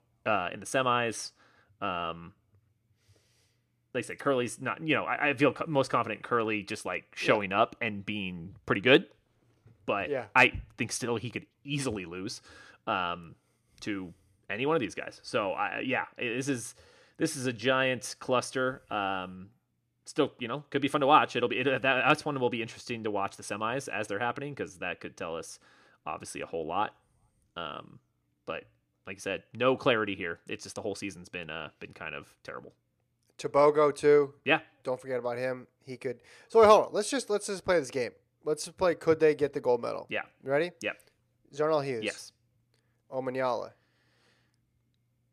uh in the semis um they like say curly's not you know I, I feel most confident curly just like showing up and being pretty good but yeah. i think still he could easily lose um to any one of these guys so i yeah this is this is a giant cluster um still you know could be fun to watch it'll be it, that, that's one will be interesting to watch the semis as they're happening because that could tell us obviously a whole lot um but like i said no clarity here it's just the whole season's been uh been kind of terrible to too yeah don't forget about him he could so wait, hold on let's just let's just play this game let's just play could they get the gold medal yeah you ready Yep. zonal hughes yes omanyala Is